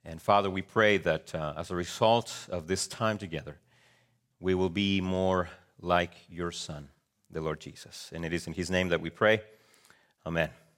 And Father, we pray that uh, as a result of this time together, we will be more like your Son, the Lord Jesus. And it is in his name that we pray. Amen.